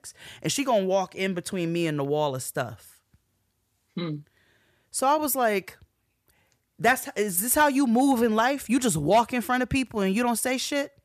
and she gonna walk in between me and the wall of stuff mm. so i was like that's is this how you move in life you just walk in front of people and you don't say shit